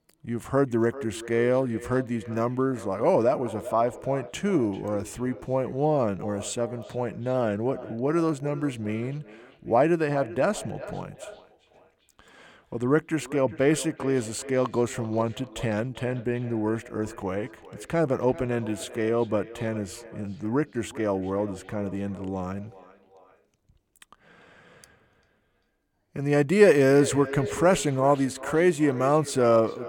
You've heard the Richter scale. You've heard these numbers like, oh, that was a 5.2 or a 3.1 or a 7.9. What, what do those numbers mean? Why do they have decimal points? Well the Richter scale basically is a scale goes from 1 to 10, 10 being the worst earthquake. It's kind of an open-ended scale, but 10 is in the Richter scale world is kind of the end of the line. And the idea is we're compressing all these crazy amounts of uh,